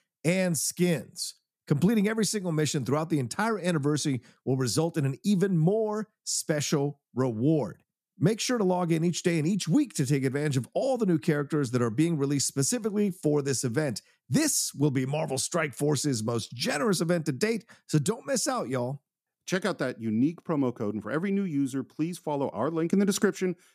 and skins. Completing every single mission throughout the entire anniversary will result in an even more special reward. Make sure to log in each day and each week to take advantage of all the new characters that are being released specifically for this event. This will be Marvel Strike Force's most generous event to date, so don't miss out, y'all. Check out that unique promo code and for every new user, please follow our link in the description